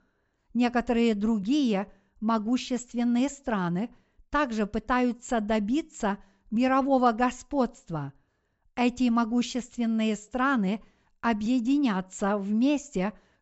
Некоторые другие могущественные страны также пытаются добиться мирового господства. Эти могущественные страны объединятся вместе,